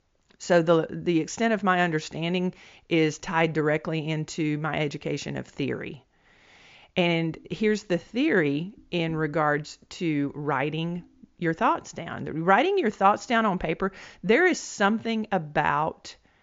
So the the extent of my understanding is tied directly into my education of theory. And here's the theory in regards to writing. Your thoughts down. Writing your thoughts down on paper, there is something about